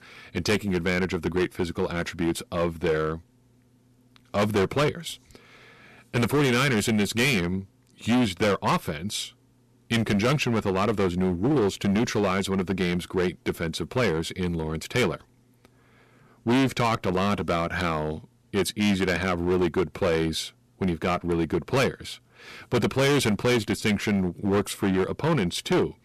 and taking advantage of the great physical attributes of their of their players. And the 49ers in this game used their offense in conjunction with a lot of those new rules to neutralize one of the game's great defensive players in Lawrence Taylor. We've talked a lot about how it's easy to have really good plays when you've got really good players. But the players and plays distinction works for your opponents too.